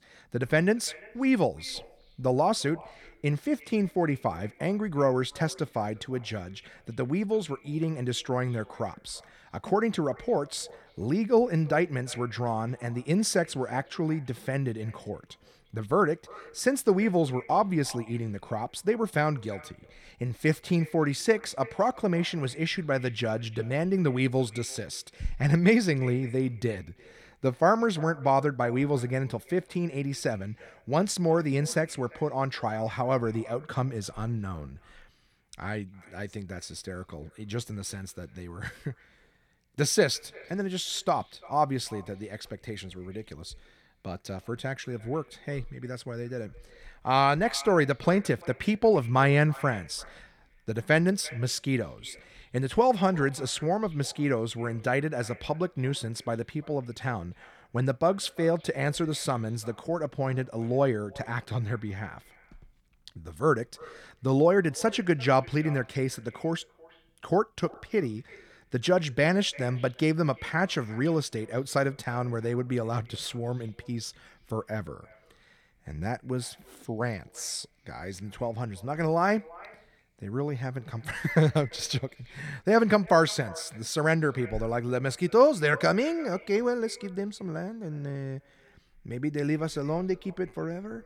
the defendant's weevils the lawsuit in 1545, angry growers testified to a judge that the weevils were eating and destroying their crops. According to reports, legal indictments were drawn and the insects were actually defended in court. The verdict since the weevils were obviously eating the crops, they were found guilty. In 1546, a proclamation was issued by the judge demanding the weevils desist, and amazingly, they did the farmers weren't bothered by weevils again until 1587 once more the insects were put on trial however the outcome is unknown i i think that's hysterical it, just in the sense that they were desist and then it just stopped obviously that the expectations were ridiculous but uh, for it to actually have worked hey maybe that's why they did it uh next story the plaintiff the people of mayenne france. The defendants, mosquitoes. In the 1200s, a swarm of mosquitoes were indicted as a public nuisance by the people of the town. When the bugs failed to answer the summons, the court appointed a lawyer to act on their behalf. The verdict The lawyer did such a good job pleading their case that the court, court took pity. The judge banished them, but gave them a patch of real estate outside of town where they would be allowed to swarm in peace forever. And that was France, guys, in the 1200s. I'm not going to lie. They really haven't come for, I'm just joking. They haven't come far since. The surrender people. They're like, the mosquitoes, they're coming. Okay, well, let's give them some land and uh, maybe they leave us alone. They keep it forever.